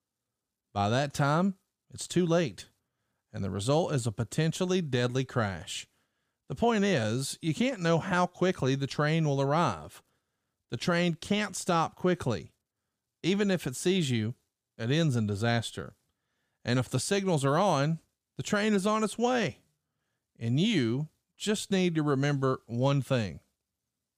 By that time, it's too late, and the result is a potentially deadly crash. The point is, you can't know how quickly the train will arrive. The train can't stop quickly. Even if it sees you, it ends in disaster. And if the signals are on, the train is on its way, and you. Just need to remember one thing: